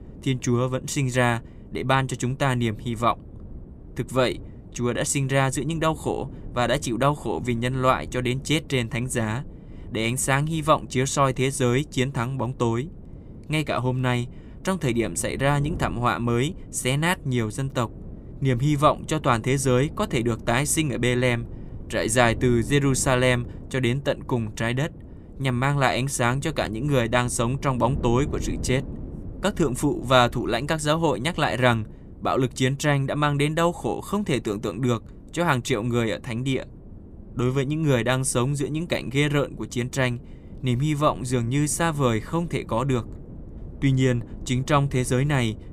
Thiên Chúa vẫn sinh ra để ban cho chúng ta niềm hy vọng. Thực vậy, Chúa đã sinh ra giữa những đau khổ và đã chịu đau khổ vì nhân loại cho đến chết trên thánh giá để ánh sáng hy vọng chiếu soi thế giới chiến thắng bóng tối. Ngay cả hôm nay, trong thời điểm xảy ra những thảm họa mới xé nát nhiều dân tộc, niềm hy vọng cho toàn thế giới có thể được tái sinh ở Bethlehem, trải dài từ Jerusalem cho đến tận cùng trái đất, nhằm mang lại ánh sáng cho cả những người đang sống trong bóng tối của sự chết. Các thượng phụ và thủ lãnh các giáo hội nhắc lại rằng, bạo lực chiến tranh đã mang đến đau khổ không thể tưởng tượng được cho hàng triệu người ở thánh địa. Đối với những người đang sống giữa những cảnh ghê rợn của chiến tranh, niềm hy vọng dường như xa vời không thể có được. Tuy nhiên, chính trong thế giới này,